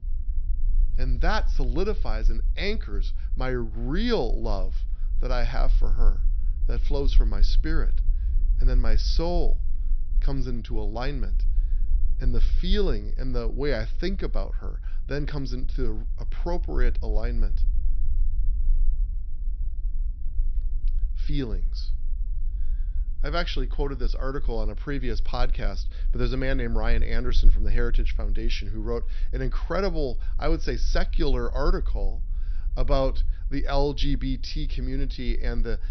And that solidifies and anchors my real love that I have for her, that flows from my spirit. And then my soul comes into alignment. And the feeling and the way I think about her then comes into appropriate alignment. Feelings. I've actually quoted this article on a previous podcast, but there's a man named Ryan Anderson from the Heritage Foundation who wrote an incredible, I would say, secular article about the LGBT community and the